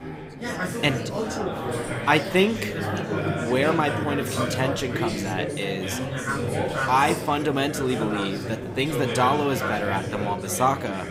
And I think where my point of contention comes at is I fundamentally believe that the things that Dalo is better at than Wan-Bissaka